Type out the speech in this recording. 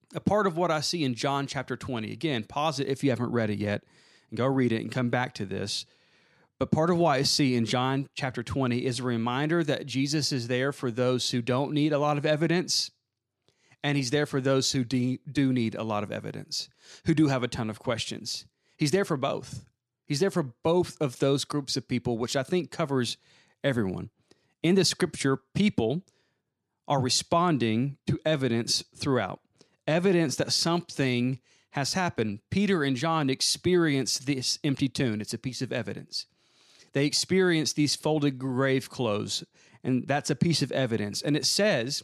A part of what I see in John chapter 20, again, pause it if you haven't read it yet and go read it and come back to this. But part of what I see in John chapter 20 is a reminder that Jesus is there for those who don't need a lot of evidence, and he's there for those who do need a lot of evidence, who do have a ton of questions. He's there for both. He's there for both of those groups of people, which I think covers. Everyone in the scripture, people are responding to evidence throughout, evidence that something has happened. Peter and John experienced this empty tomb. It's a piece of evidence. They experienced these folded grave clothes, and that's a piece of evidence. And it says,